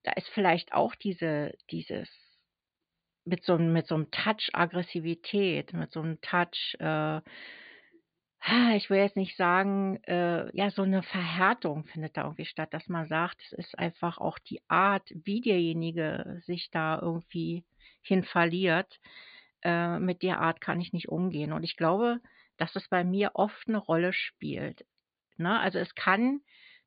da ist vielleicht auch diese dieses mit so mit so einem Touch Aggressivität mit so einem Touch äh, ich will jetzt nicht sagen äh, ja so eine Verhärtung findet da irgendwie statt, dass man sagt, es ist einfach auch die Art, wie derjenige sich da irgendwie hin verliert, äh, mit der Art kann ich nicht umgehen Und ich glaube, dass es bei mir oft eine Rolle spielt. Ne? also es kann,